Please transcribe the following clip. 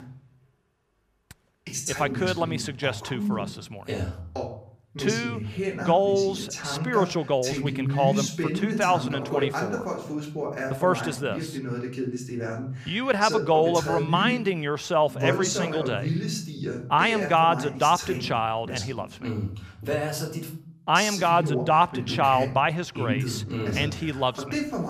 If I could, let me suggest two for us this morning. Two goals, spiritual goals, we can call them, for 2024. The first is this. You would have a goal of reminding yourself every single day I am God's adopted child and he loves me. I am God's adopted child by his grace and he loves me.